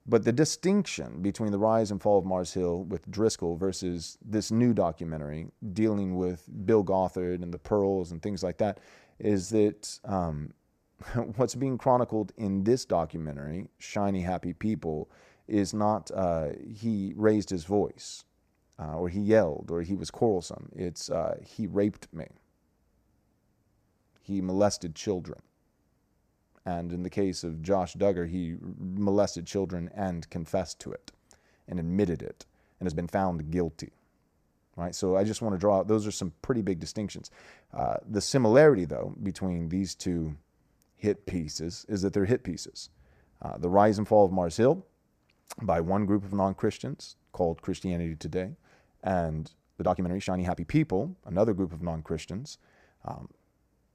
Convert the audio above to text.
but the distinction between the rise and fall of Mars Hill with Driscoll versus this new documentary dealing with Bill Gothard and the Pearls and things like that is that um, what's being chronicled in this documentary, Shiny Happy People, is not uh, he raised his voice. Uh, or he yelled, or he was quarrelsome. It's uh, he raped me. He molested children, and in the case of Josh Duggar, he molested children and confessed to it, and admitted it, and has been found guilty. Right. So I just want to draw. Those are some pretty big distinctions. Uh, the similarity, though, between these two hit pieces is that they're hit pieces. Uh, the rise and fall of Mars Hill by one group of non-Christians called Christianity Today. And the documentary "Shiny Happy People," another group of non-Christians, um,